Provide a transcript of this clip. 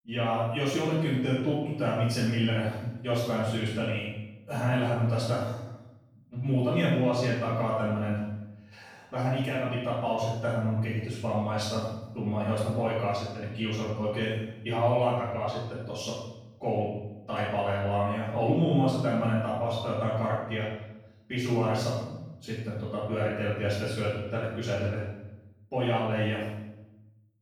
Ja jos jollekin nyt ei ole tuttu tämä Mitchell Miller jostain syystä, niin hänellähän on tästä Muutamien vuosien takaa tämmöinen vähän ikävämpi tapaus, että hän on kehitysvammaista, tummaihoista ihoista poikaa sitten kiusannut oikein ihan olaan takaa sitten tuossa koulutaipaleellaan. ja ollut muun muassa tämmöinen tapaus, että jotain karkkia pisuarissa sitten tota pyöritelty ja sitten syötetty tälle kyseiselle pojalle.